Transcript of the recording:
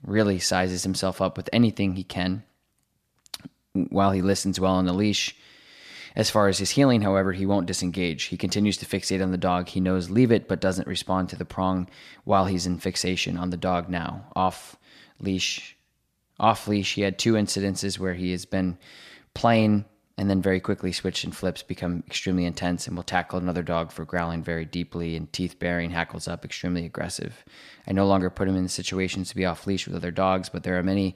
really sizes himself up with anything he can while he listens well on the leash. As far as his healing, however, he won't disengage. He continues to fixate on the dog. He knows leave it, but doesn't respond to the prong while he's in fixation on the dog now. Off leash. Off leash. He had two incidences where he has been playing and then very quickly switched and flips become extremely intense and will tackle another dog for growling very deeply and teeth bearing, hackles up, extremely aggressive. I no longer put him in the situations to be off leash with other dogs, but there are many